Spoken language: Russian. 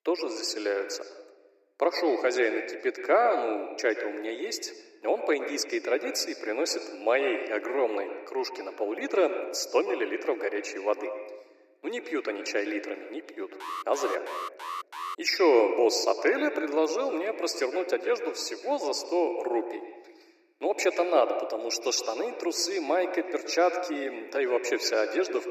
тоже заселяются. Прошу у хозяина кипятка, ну чай-то у меня есть. Он по индийской традиции приносит в моей огромной кружке на пол-литра 100 мл горячей воды. Ну не пьют они чай литрами, не пьют. А зря. Еще босс отеля предложил мне простирнуть одежду всего за 100 рупий. Ну вообще-то надо, потому что штаны, трусы, майка, перчатки, да и вообще вся одежда в